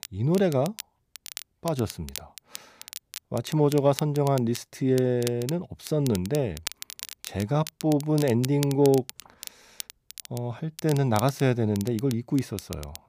이 노래가 빠졌습니다 마치모조가 선정한 리스트에는 없었는데 제가 뽑은 엔딩곡 어, 할 때는 나갔어야 되는데 이걸 잊고 있었어요